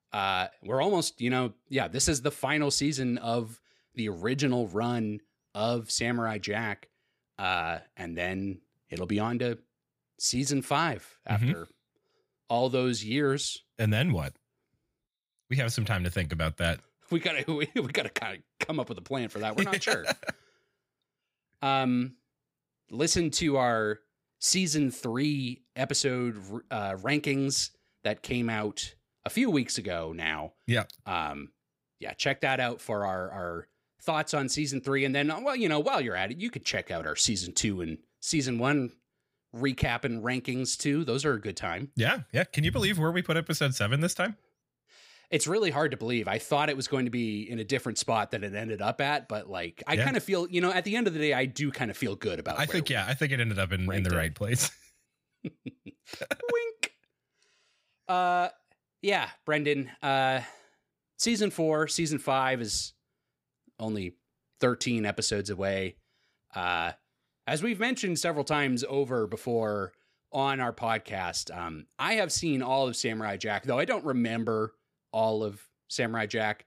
we're almost you know yeah this is the final season of the original run of samurai jack uh and then it'll be on to season five after mm-hmm. all those years and then what we have some time to think about that we gotta we, we gotta kind of come up with a plan for that we're not sure um listen to our season three episode r- uh, rankings that came out a few weeks ago now. Yeah. Um, yeah. Check that out for our, our thoughts on season three. And then, well, you know, while you're at it, you could check out our season two and season one recap and rankings too. Those are a good time. Yeah. Yeah. Can you believe where we put episode seven this time? It's really hard to believe. I thought it was going to be in a different spot than it ended up at. But, like, I yeah. kind of feel, you know, at the end of the day, I do kind of feel good about it. I think, yeah, I think it ended up in, in the in. right place. Wink. Uh yeah, Brendan. Uh season 4, season 5 is only 13 episodes away. Uh as we've mentioned several times over before on our podcast, um I have seen all of Samurai Jack, though I don't remember all of Samurai Jack,